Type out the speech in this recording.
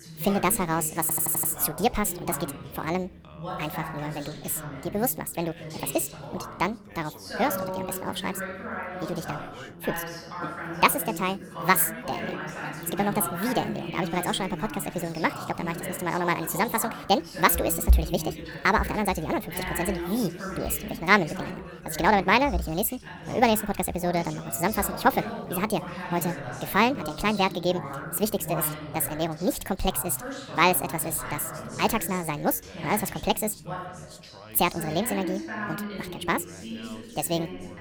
finde das heraus, was zu dir passt. Und das geht vor allem einfach nur, wenn du es dir bewusst machst, wenn du etwas isst und dann darauf hörst oder dir am besten aufschreibst, wie du dich dann fühlst. Das ist der Teil was der Ernährung. Es gibt auch noch das wie der Ernährung. Da habe ich bereits auch schon ein paar Podcast-Episoden gemacht. Ich glaube, da mache ich das nächste Mal auch noch mal eine Zusammenfassung, denn was du isst, ist natürlich wichtig, aber auf der anderen Seite die anderen 50 sind wie du isst, in welchen Rahmenbedingungen. Was ich genau damit meine, werde ich in der nächsten oder übernächsten Podcast-Episode dann nochmal zusammenfassen. Ich hoffe, diese hat dir heute gefallen, hat dir einen kleinen Wert gegeben. Das Wichtigste ist, dass Ernährung nicht komplex ist, weil es etwas ist, das alltagsnah sein muss. Und alles, was komplex ist, zehrt unsere Lebensenergie und macht keinen Spaß. Deswegen